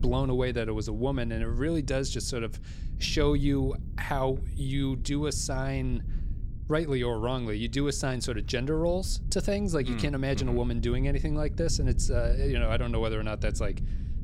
blown away that it was a woman and it really does just sort of show you how you do assign rightly or wrongly you do assign sort of gender roles to things like you mm-hmm. can't imagine mm-hmm. a woman doing anything like this and it's uh, you know i don't know whether or not that's like